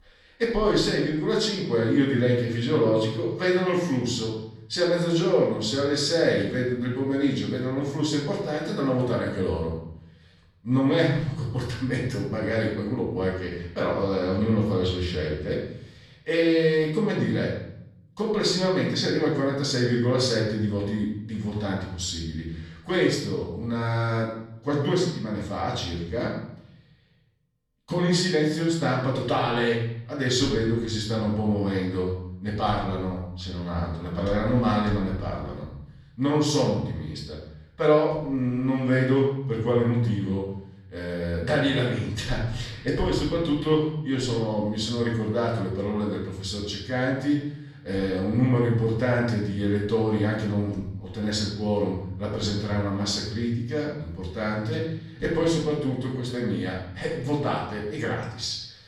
E poi il 6,5, io direi che è fisiologico, vedono il flusso. Se a mezzogiorno, se alle 6 vedono del pomeriggio, vedono un flusso importante, vanno a votare anche loro. Non è un comportamento, magari qualcuno può anche, però eh, ognuno fa le sue scelte. E come dire, complessivamente si arriva al 46,7 di, voti, di votanti possibili. Questo, una, due settimane fa circa. Con il silenzio stampa totale, adesso vedo che si stanno un po' muovendo, ne parlano se non altro, ne parleranno male ma ne parlano. Non sono ottimista, però non vedo per quale motivo eh, dargli la vinta. E poi soprattutto io sono, mi sono ricordato le parole del professor Ceccanti, eh, un numero importante di elettori anche non ottenesse il quorum, rappresenterà una massa critica importante. E poi soprattutto questa è mia. Eh, votate è gratis.